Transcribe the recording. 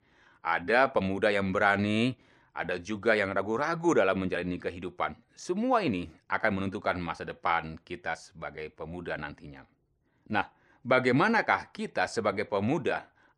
Ada pemuda yang berani, ada juga yang ragu-ragu dalam menjalani kehidupan. Semua ini akan menentukan masa depan kita sebagai pemuda nantinya. Nah, bagaimanakah kita sebagai pemuda